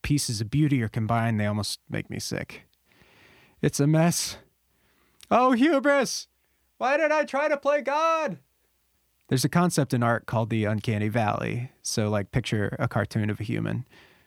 pieces of beauty are combined they almost make me sick. It's a mess. Oh hubris. Why did i try to play god? There's a concept in art called the uncanny valley. So like picture a cartoon of a human.